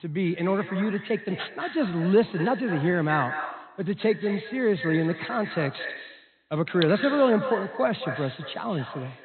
be in order for you to take them, not just listen, not just to hear them out, but to take them seriously in the context of a career? That's a really important question for us to challenge today.